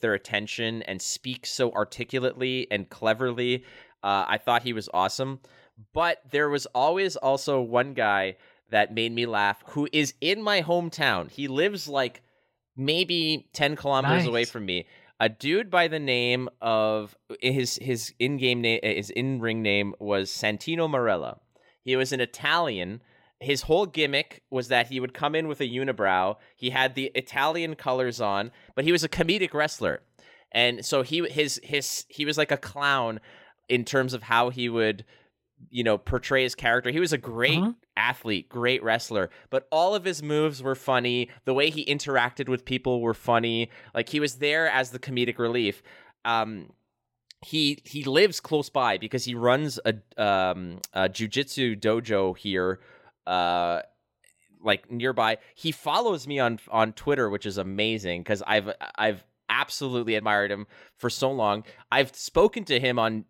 their attention and speak so articulately and cleverly. Uh, I thought he was awesome, but there was always also one guy that made me laugh. Who is in my hometown? He lives like maybe ten kilometers nice. away from me. A dude by the name of his his in game name his in ring name was Santino Morella. He was an Italian. His whole gimmick was that he would come in with a unibrow. He had the Italian colors on, but he was a comedic wrestler, and so he his his he was like a clown in terms of how he would, you know, portray his character. He was a great huh? athlete, great wrestler, but all of his moves were funny. The way he interacted with people were funny. Like he was there as the comedic relief. Um, he he lives close by because he runs a, um, a jujitsu dojo here uh like nearby he follows me on on twitter which is amazing cuz i've i've absolutely admired him for so long i've spoken to him on